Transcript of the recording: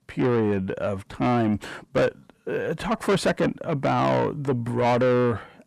period of time. But uh, talk for a second about the broader